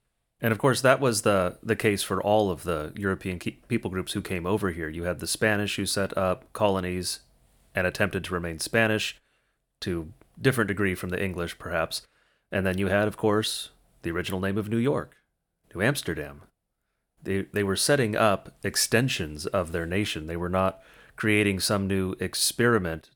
And of course, that was the, the case for all of the European people groups who came over here. You had the Spanish who set up colonies and attempted to remain Spanish to a different degree from the English, perhaps. And then you had, of course, the original name of New York, New Amsterdam. They, they were setting up extensions of their nation, they were not creating some new experiment